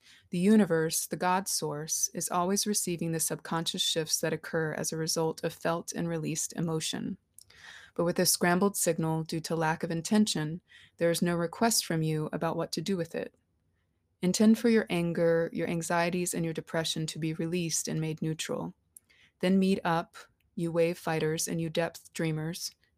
The universe, the God source, is always receiving the subconscious shifts that occur as a result of felt and released emotion. But with a scrambled signal due to lack of intention, there is no request from you about what to do with it. Intend for your anger, your anxieties, and your depression to be released and made neutral. Then meet up, you wave fighters and you depth dreamers,